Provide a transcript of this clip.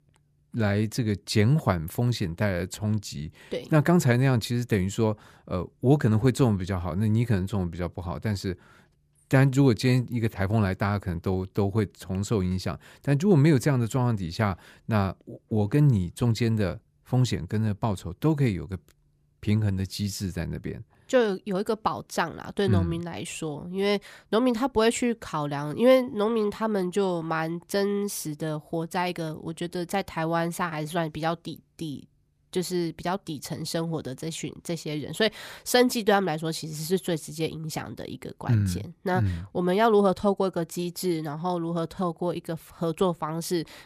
来这个减缓风险带来的冲击？对，那刚才那样其实等于说，呃，我可能会种的比较好，那你可能种的比较不好，但是，但如果今天一个台风来，大家可能都都会重受影响。但如果没有这样的状况底下，那我跟你中间的。风险跟那报酬都可以有个平衡的机制在那边，就有一个保障啦。对农民来说、嗯，因为农民他不会去考量，因为农民他们就蛮真实的活在一个，我觉得在台湾上还是算比较底底，就是比较底层生活的这群这些人，所以生计对他们来说其实是最直接影响的一个关键、嗯。那我们要如何透过一个机制，然后如何透过一个合作方式